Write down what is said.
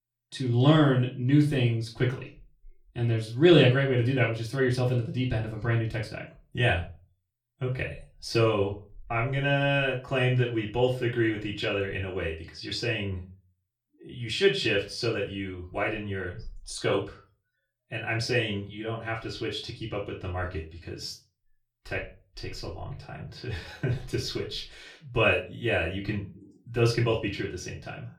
to learn new things quickly. And there's really a great way to do that, which is throw yourself into the deep end of a brand new tech stack. Yeah. Okay. So I'm gonna claim that we both agree with each other in a way because you're saying you should shift so that you widen your scope, and I'm saying you don't have to switch to keep up with the market because tech takes a long time to to switch. But yeah, you can those can both be true at the same time.